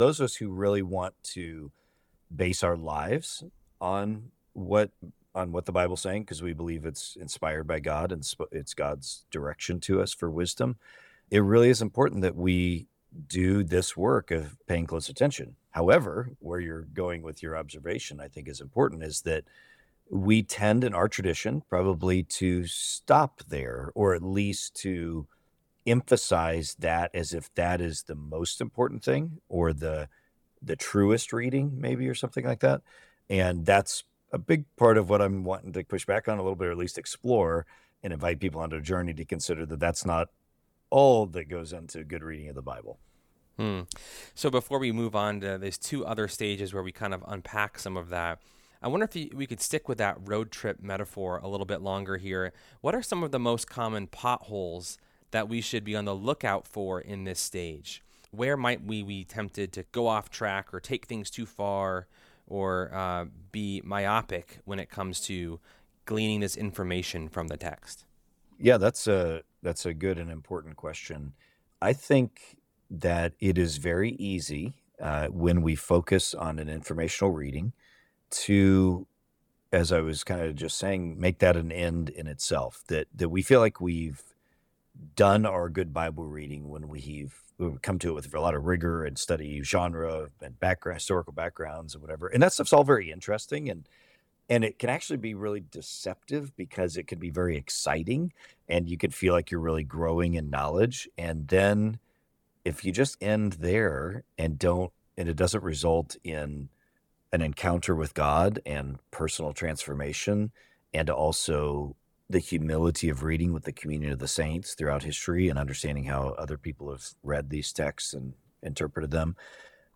of us who really want to base our lives on what on what the Bible saying, because we believe it's inspired by God and sp- it's God's direction to us for wisdom, it really is important that we do this work of paying close attention. However, where you're going with your observation, I think is important, is that we tend in our tradition probably to stop there, or at least to emphasize that as if that is the most important thing or the the truest reading, maybe, or something like that, and that's. A big part of what I'm wanting to push back on a little bit, or at least explore and invite people onto a journey to consider that that's not all that goes into good reading of the Bible. Hmm. So, before we move on to these two other stages where we kind of unpack some of that, I wonder if we could stick with that road trip metaphor a little bit longer here. What are some of the most common potholes that we should be on the lookout for in this stage? Where might we be tempted to go off track or take things too far? Or uh, be myopic when it comes to gleaning this information from the text. Yeah, that's a that's a good and important question. I think that it is very easy uh, when we focus on an informational reading to, as I was kind of just saying, make that an end in itself. That that we feel like we've. Done our good Bible reading when we've we've come to it with a lot of rigor and study genre and background, historical backgrounds and whatever. And that stuff's all very interesting and and it can actually be really deceptive because it can be very exciting and you could feel like you're really growing in knowledge. And then if you just end there and don't and it doesn't result in an encounter with God and personal transformation and also the humility of reading with the communion of the saints throughout history and understanding how other people have read these texts and interpreted them,